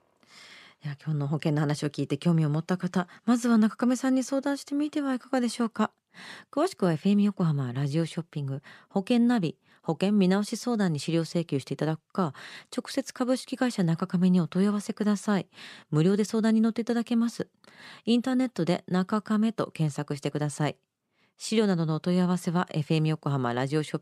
や今日の保険の話を聞いて興味を持った方まずは中亀さんに相談してみてはいかがでしょうか詳しくはフ f ミ横浜ラジオショッピング保険ナビ保険見直し相談に資料請求していただくか直接株式会社中亀にお問い合わせください無料で相談に載っていただけますインターネットで中亀と検索してください資料などのお問い合わせは FM 横浜ラジオショ